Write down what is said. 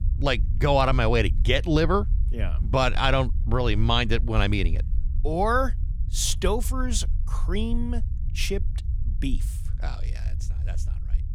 like go out of my way to get liver. Yeah, but I don't really mind it when I'm eating it. Or Stouffer's cream chipped beef. Oh yeah, that's not that's not right.